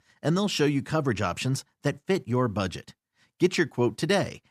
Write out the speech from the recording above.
and they'll show you coverage options that fit your budget. Get your quote today